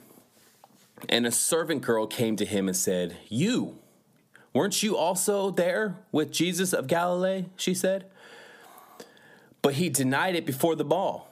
And a servant girl came to him and said, You weren't you also there with Jesus of Galilee? She said, But he denied it before the ball.